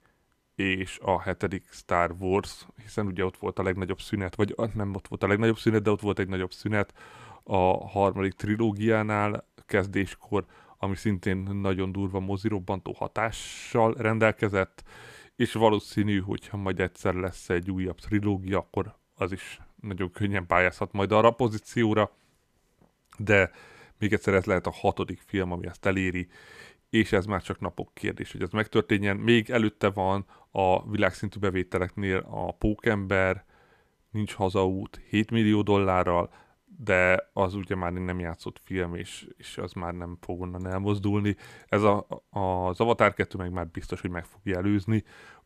és a hetedik Star Wars, hiszen ugye ott volt a legnagyobb szünet, vagy nem ott volt a legnagyobb szünet, de ott volt egy nagyobb szünet a harmadik trilógiánál kezdéskor, ami szintén nagyon durva mozirobbantó hatással rendelkezett és valószínű, hogyha majd egyszer lesz egy újabb trilógia, akkor az is nagyon könnyen pályázhat majd arra a pozícióra, de még egyszer ez lehet a hatodik film, ami ezt eléri, és ez már csak napok kérdés, hogy ez megtörténjen. Még előtte van a világszintű bevételeknél a pókember, nincs hazaút 7 millió dollárral, de az ugye már nem játszott film, és, és az már nem fog onnan elmozdulni. Ez a, az Avatar 2 meg már biztos, hogy meg fogja előzni.